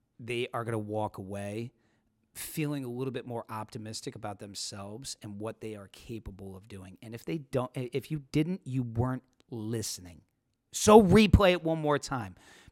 they are gonna walk away feeling a little bit more optimistic about themselves and what they are capable of doing. And if they don't if you didn't, you weren't listening. So replay it one more time.